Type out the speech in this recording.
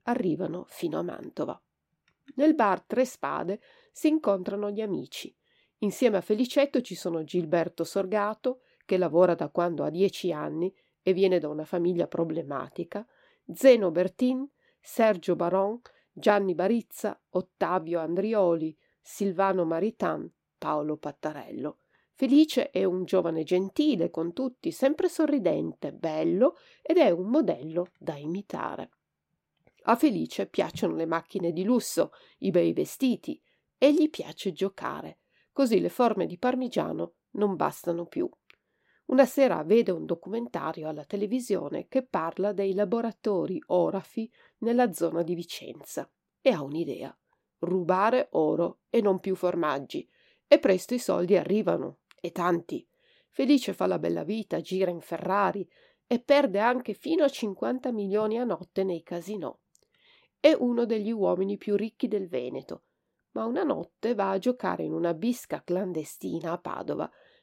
arrivano fino a Mantova. Nel bar tre spade si incontrano gli amici. Insieme a Felicetto ci sono Gilberto Sorgato, che lavora da quando ha dieci anni e viene da una famiglia problematica. Zeno Bertin, Sergio Baron. Gianni Barizza, Ottavio Andrioli, Silvano Maritan, Paolo Pattarello. Felice è un giovane gentile con tutti, sempre sorridente, bello, ed è un modello da imitare. A Felice piacciono le macchine di lusso, i bei vestiti, e gli piace giocare. Così le forme di parmigiano non bastano più. Una sera vede un documentario alla televisione che parla dei laboratori orafi nella zona di Vicenza e ha un'idea rubare oro e non più formaggi e presto i soldi arrivano e tanti felice fa la bella vita gira in ferrari e perde anche fino a 50 milioni a notte nei casinò è uno degli uomini più ricchi del veneto ma una notte va a giocare in una bisca clandestina a Padova